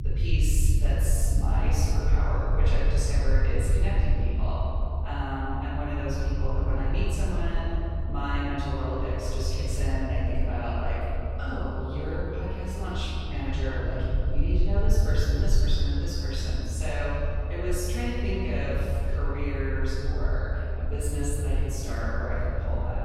the piece that's my superpower, which I have discovered is connecting people. Um, I'm one of those people that when I meet someone, my mental Rolodex just kicks in, and I think about like, oh, you're podcast launch manager. Like, you need to know this person and this person and this person. So i was trying to think of careers or a business that i could start where i could pull that